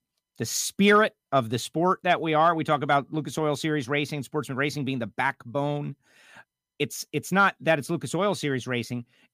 the spirit of the sport that we are we talk about Lucas Oil Series Racing Sportsman Racing being the backbone it's it's not that it's Lucas Oil Series Racing